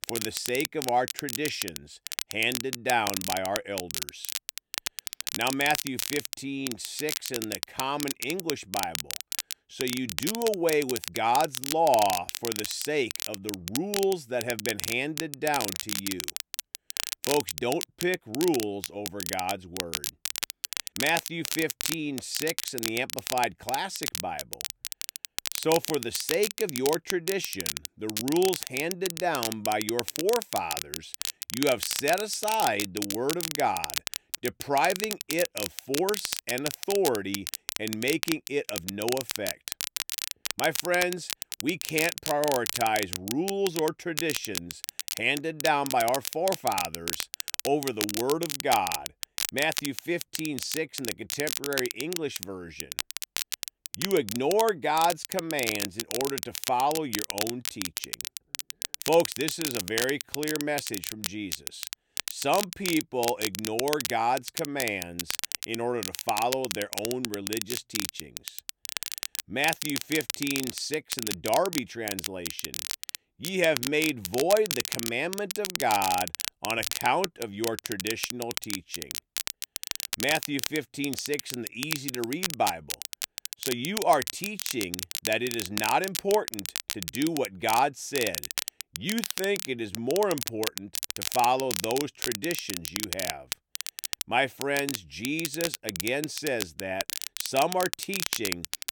For the sake of our traditions handed down by our elders. Now, Matthew 15, 6 in the Common English Bible. So you do away with God's law for the sake of the rules that have been handed down to you. Folks, don't pick rules over God's word. Matthew 15:6 in the Amplified Classic Bible. So for the sake of your tradition, the rules handed down by your forefathers, you have set aside the word of God, depriving it of force and authority and making it of no effect. My friends, we can't prioritize rules or traditions handed down by our forefathers over the word of god matthew fifteen six in the contemporary english version you ignore god's commands in order to follow your own teaching. folks this is a very clear message from jesus some people ignore god's commands in order to follow their own religious teachings matthew fifteen six in the darby translation ye have made void the commandment of god on account of your traditional teaching matthew fifteen six in the easy to read bible. so you are teaching that it is not important to do what god said you think it is more important to follow those traditions you have my friends jesus again says that some are teaching